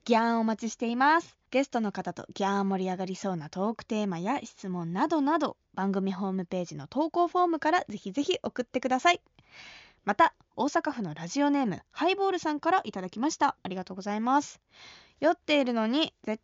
ギャーンお待ちしています。ゲストの方とギャーン盛り上がりそうなトークテーマや質問などなど、番組ホームページの投稿フォームからぜひぜひ送ってください。また、大阪府のラジオネーム、ハイボールさんからいただきました。ありがとうございます。酔っているのに、絶